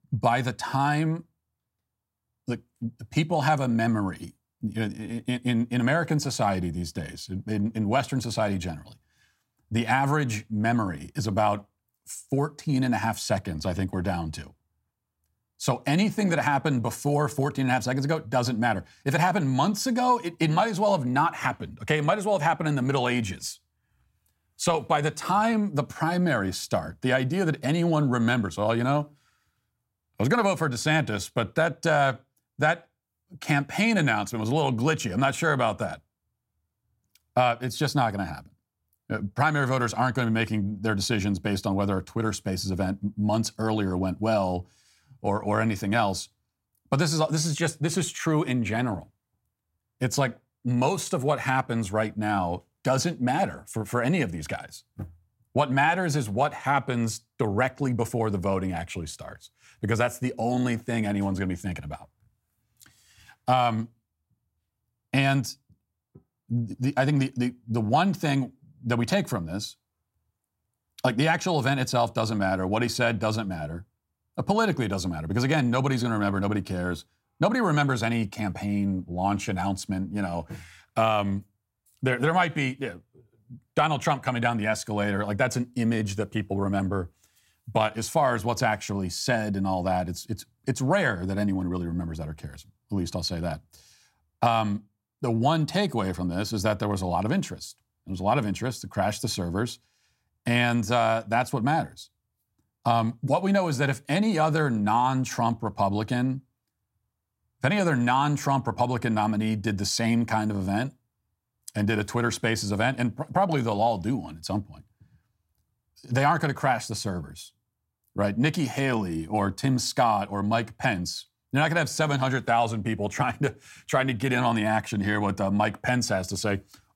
by the time like, people have a memory, in, in, in American society these days, in, in Western society generally, the average memory is about 14 and a half seconds, I think we're down to. So anything that happened before 14 and a half seconds ago doesn't matter. If it happened months ago, it, it might as well have not happened. Okay, it might as well have happened in the Middle Ages. So by the time the primaries start, the idea that anyone remembers, well, you know, I was going to vote for DeSantis, but that, uh, that, Campaign announcement was a little glitchy. I'm not sure about that. Uh, it's just not going to happen. Uh, primary voters aren't going to be making their decisions based on whether a Twitter Spaces event months earlier went well, or or anything else. But this is this is just this is true in general. It's like most of what happens right now doesn't matter for, for any of these guys. What matters is what happens directly before the voting actually starts, because that's the only thing anyone's going to be thinking about. Um, And the, I think the, the the one thing that we take from this, like the actual event itself, doesn't matter. What he said doesn't matter. Politically, it doesn't matter because again, nobody's going to remember. Nobody cares. Nobody remembers any campaign launch announcement. You know, um, there there might be you know, Donald Trump coming down the escalator. Like that's an image that people remember. But as far as what's actually said and all that, it's, it's, it's rare that anyone really remembers that or cares. At least I'll say that. Um, the one takeaway from this is that there was a lot of interest. There was a lot of interest to crash the servers. And uh, that's what matters. Um, what we know is that if any other non Trump Republican, if any other non Trump Republican nominee did the same kind of event and did a Twitter Spaces event, and pr- probably they'll all do one at some point, they aren't going to crash the servers right nikki haley or tim scott or mike pence you're not going to have 700000 people trying to, trying to get in on the action here what uh, mike pence has to say